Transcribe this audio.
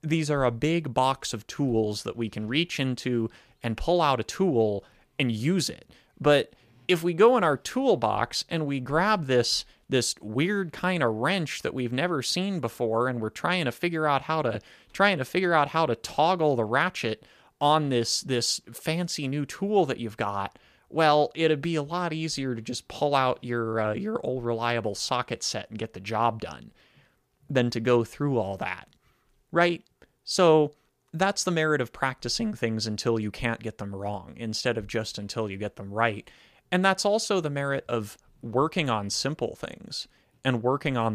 these are a big box of tools that we can reach into and pull out a tool and use it. But if we go in our toolbox and we grab this, this weird kind of wrench that we've never seen before and we're trying to figure out how to, trying to figure out how to toggle the ratchet on this, this fancy new tool that you've got, well, it'd be a lot easier to just pull out your, uh, your old reliable socket set and get the job done than to go through all that right so that's the merit of practicing things until you can't get them wrong instead of just until you get them right and that's also the merit of working on simple things and working on